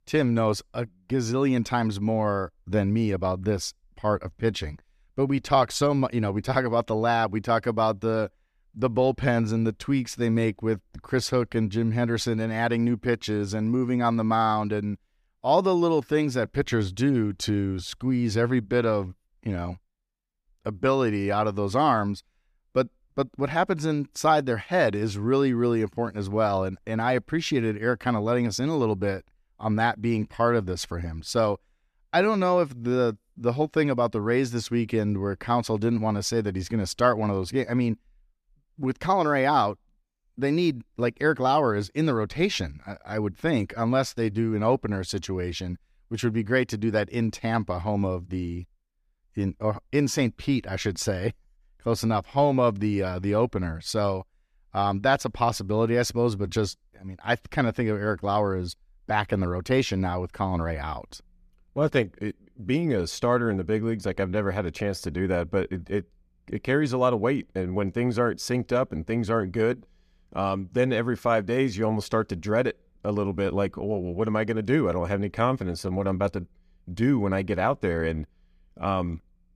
Tim knows a Gazillion times more than me about this part of pitching, but we talk so much. You know, we talk about the lab, we talk about the the bullpens and the tweaks they make with Chris Hook and Jim Henderson and adding new pitches and moving on the mound and all the little things that pitchers do to squeeze every bit of you know ability out of those arms. But but what happens inside their head is really really important as well. And and I appreciated Eric kind of letting us in a little bit. On that being part of this for him, so I don't know if the the whole thing about the Rays this weekend, where Council didn't want to say that he's going to start one of those games. I mean, with Colin Ray out, they need like Eric Lauer is in the rotation, I, I would think, unless they do an opener situation, which would be great to do that in Tampa, home of the in or in St. Pete, I should say, close enough, home of the uh the opener. So um that's a possibility, I suppose. But just, I mean, I th- kind of think of Eric Lauer as Back in the rotation now with Colin Ray out. Well, I think it, being a starter in the big leagues, like I've never had a chance to do that, but it it, it carries a lot of weight. And when things aren't synced up and things aren't good, um, then every five days you almost start to dread it a little bit. Like, oh, well, what am I going to do? I don't have any confidence in what I'm about to do when I get out there. And um,